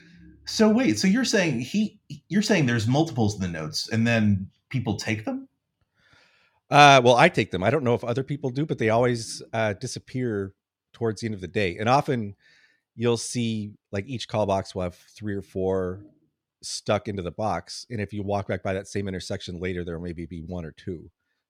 so wait so you're saying he you're saying there's multiples in the notes and then people take them uh well i take them i don't know if other people do but they always uh, disappear towards the end of the day and often you'll see like each call box will have three or four stuck into the box and if you walk back by that same intersection later there'll maybe be one or two